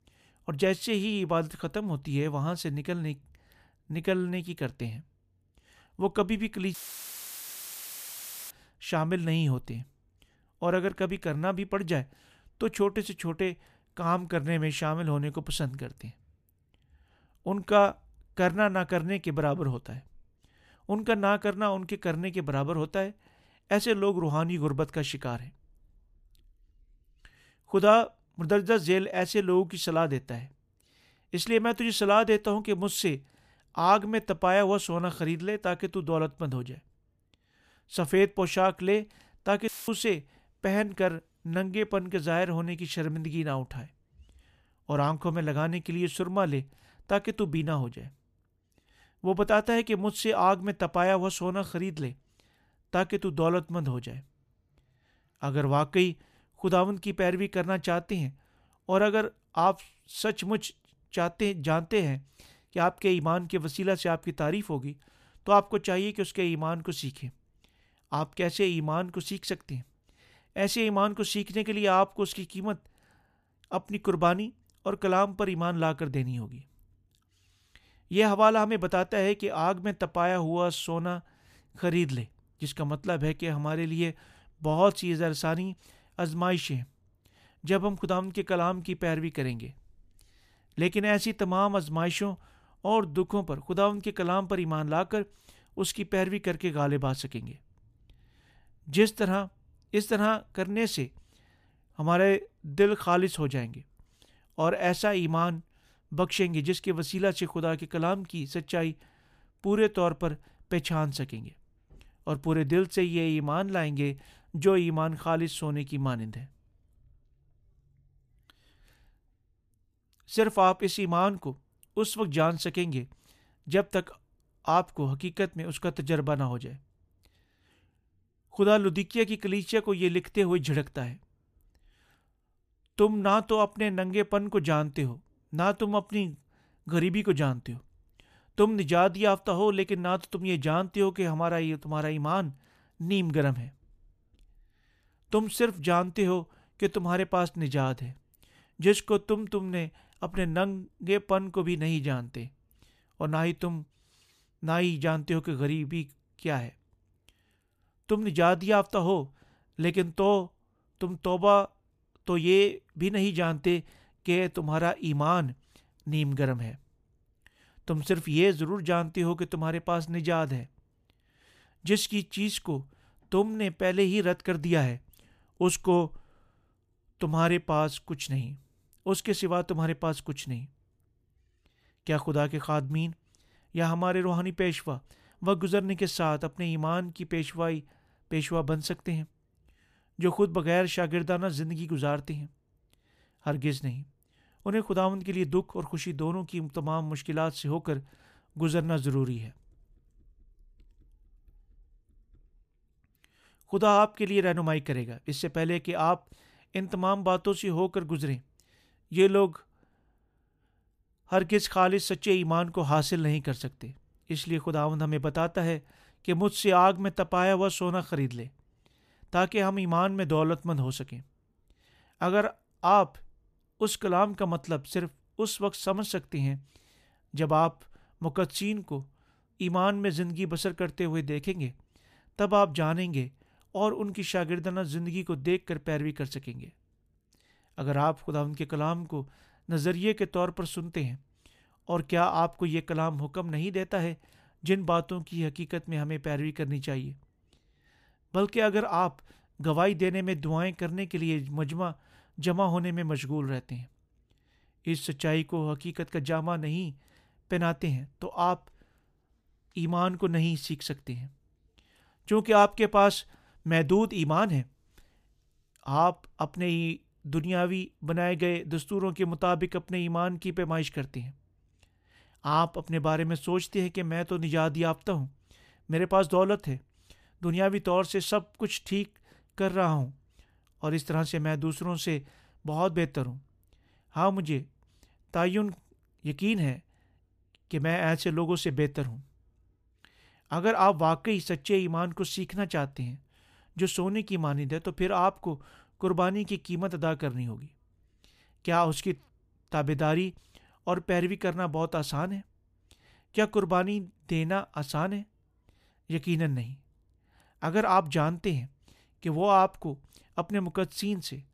اور جیسے ہی عبادت ختم ہوتی ہے وہاں سے نکلنے نکلنے کی کرتے ہیں وہ کبھی بھی کلیچی شامل نہیں ہوتے ہیں اور اگر کبھی کرنا بھی پڑ جائے تو چھوٹے سے چھوٹے کام کرنے میں شامل ہونے کو پسند کرتے ہیں ان کا کرنا نہ کرنے کے برابر ہوتا ہے ان کا نہ کرنا ان کے کرنے کے برابر ہوتا ہے ایسے لوگ روحانی غربت کا شکار ہیں خدا ادا زیل ذیل ایسے لوگوں کی صلاح دیتا ہے اس لیے میں تجھے صلاح دیتا ہوں کہ مجھ سے آگ میں تپایا ہوا سونا خرید لے تاکہ دولت مند ہو جائے سفید پوشاک لے تاکہ اسے پہن کر ننگے پن کے ظاہر ہونے کی شرمندگی نہ اٹھائے اور آنکھوں میں لگانے کے لیے سرما لے تاکہ تو بینا ہو جائے وہ بتاتا ہے کہ مجھ سے آگ میں تپایا ہوا سونا خرید لے تاکہ تو دولت مند ہو جائے اگر واقعی خداون کی پیروی کرنا چاہتے ہیں اور اگر آپ سچ مچ چاہتے جانتے ہیں کہ آپ کے ایمان کے وسیلہ سے آپ کی تعریف ہوگی تو آپ کو چاہیے کہ اس کے ایمان کو سیکھیں آپ کیسے ایمان کو سیکھ سکتے ہیں ایسے ایمان کو سیکھنے کے لیے آپ کو اس کی قیمت اپنی قربانی اور کلام پر ایمان لا کر دینی ہوگی یہ حوالہ ہمیں بتاتا ہے کہ آگ میں تپایا ہوا سونا خرید لے جس کا مطلب ہے کہ ہمارے لیے بہت سی اظہر ثانی آزمائش جب ہم خدا کے کلام کی پیروی کریں گے لیکن ایسی تمام آزمائشوں اور دکھوں پر خدا ان کے کلام پر ایمان لا کر اس کی پیروی کر کے گالے با سکیں گے جس طرح اس طرح کرنے سے ہمارے دل خالص ہو جائیں گے اور ایسا ایمان بخشیں گے جس کے وسیلہ سے خدا کے کلام کی سچائی پورے طور پر پہچان سکیں گے اور پورے دل سے یہ ایمان لائیں گے جو ایمان خالص سونے کی مانند ہے صرف آپ اس ایمان کو اس وقت جان سکیں گے جب تک آپ کو حقیقت میں اس کا تجربہ نہ ہو جائے خدا لدیکیا کی کلیچیا کو یہ لکھتے ہوئے جھڑکتا ہے تم نہ تو اپنے ننگے پن کو جانتے ہو نہ تم اپنی غریبی کو جانتے ہو تم نجات یافتہ ہو لیکن نہ تو تم یہ جانتے ہو کہ ہمارا یہ تمہارا ایمان نیم گرم ہے تم صرف جانتے ہو کہ تمہارے پاس نجات ہے جس کو تم تم نے اپنے ننگے پن کو بھی نہیں جانتے اور نہ ہی تم نہ ہی جانتے ہو کہ غریبی کیا ہے تم نجات یافتہ ہو لیکن تو تم توبہ تو یہ بھی نہیں جانتے کہ تمہارا ایمان نیم گرم ہے تم صرف یہ ضرور جانتے ہو کہ تمہارے پاس نجات ہے جس کی چیز کو تم نے پہلے ہی رد کر دیا ہے اس کو تمہارے پاس کچھ نہیں اس کے سوا تمہارے پاس کچھ نہیں کیا خدا کے خادمین یا ہمارے روحانی پیشوا وہ گزرنے کے ساتھ اپنے ایمان کی پیشوائی پیشوا بن سکتے ہیں جو خود بغیر شاگردانہ زندگی گزارتے ہیں ہرگز نہیں انہیں خداون کے لیے دکھ اور خوشی دونوں کی تمام مشکلات سے ہو کر گزرنا ضروری ہے خدا آپ کے لیے رہنمائی کرے گا اس سے پہلے کہ آپ ان تمام باتوں سے ہو کر گزریں یہ لوگ ہر کس خالص سچے ایمان کو حاصل نہیں کر سکتے اس لیے خداوند ہمیں بتاتا ہے کہ مجھ سے آگ میں تپایا ہوا سونا خرید لے تاکہ ہم ایمان میں دولت مند ہو سکیں اگر آپ اس کلام کا مطلب صرف اس وقت سمجھ سکتے ہیں جب آپ مقدسین کو ایمان میں زندگی بسر کرتے ہوئے دیکھیں گے تب آپ جانیں گے اور ان کی شاگردانہ زندگی کو دیکھ کر پیروی کر سکیں گے اگر آپ خدا ان کے کلام کو نظریے کے طور پر سنتے ہیں اور کیا آپ کو یہ کلام حکم نہیں دیتا ہے جن باتوں کی حقیقت میں ہمیں پیروی کرنی چاہیے بلکہ اگر آپ گواہی دینے میں دعائیں کرنے کے لیے مجمع جمع ہونے میں مشغول رہتے ہیں اس سچائی کو حقیقت کا جامع نہیں پہناتے ہیں تو آپ ایمان کو نہیں سیکھ سکتے ہیں چونکہ آپ کے پاس محدود ایمان ہے آپ اپنے دنیاوی بنائے گئے دستوروں کے مطابق اپنے ایمان کی پیمائش کرتے ہیں آپ اپنے بارے میں سوچتے ہیں کہ میں تو نجات یافتہ ہوں میرے پاس دولت ہے دنیاوی طور سے سب کچھ ٹھیک کر رہا ہوں اور اس طرح سے میں دوسروں سے بہت بہتر ہوں ہاں مجھے تعین یقین ہے کہ میں ایسے لوگوں سے بہتر ہوں اگر آپ واقعی سچے ایمان کو سیکھنا چاہتے ہیں جو سونے کی مانند ہے تو پھر آپ کو قربانی کی قیمت ادا کرنی ہوگی کیا اس کی تابیداری اور پیروی کرنا بہت آسان ہے کیا قربانی دینا آسان ہے یقیناً نہیں اگر آپ جانتے ہیں کہ وہ آپ کو اپنے مقدسین سے